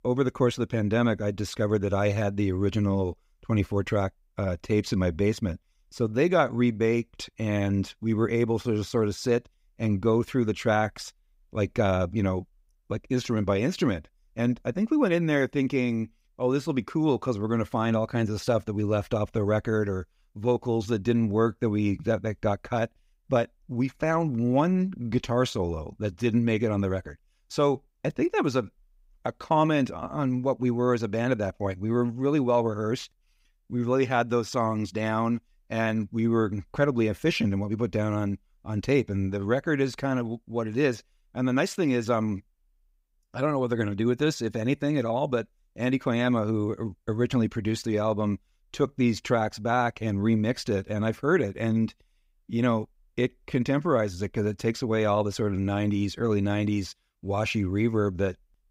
over the course of the pandemic, I discovered that I had the original twenty-four track uh, tapes in my basement. So they got rebaked, and we were able to just sort of sit and go through the tracks, like uh, you know, like instrument by instrument. And I think we went in there thinking, oh, this will be cool because we're going to find all kinds of stuff that we left off the record or vocals that didn't work that we that got cut, but. We found one guitar solo that didn't make it on the record, so I think that was a, a comment on what we were as a band at that point. We were really well rehearsed, we really had those songs down, and we were incredibly efficient in what we put down on on tape. And the record is kind of what it is. And the nice thing is, um, I don't know what they're going to do with this, if anything at all. But Andy Koyama, who originally produced the album, took these tracks back and remixed it, and I've heard it, and you know. It contemporizes it because it takes away all the sort of '90s, early '90s, washy reverb that